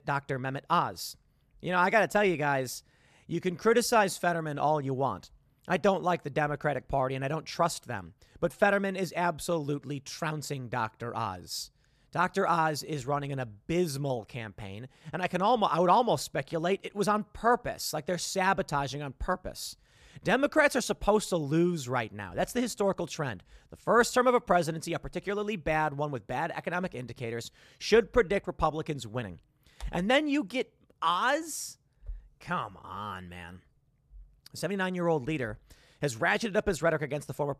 Dr. Mehmet Oz. You know, I got to tell you guys you can criticize fetterman all you want i don't like the democratic party and i don't trust them but fetterman is absolutely trouncing dr oz dr oz is running an abysmal campaign and i can almost i would almost speculate it was on purpose like they're sabotaging on purpose democrats are supposed to lose right now that's the historical trend the first term of a presidency a particularly bad one with bad economic indicators should predict republicans winning and then you get oz come on, man. A 79-year-old leader has ratcheted up his rhetoric against the former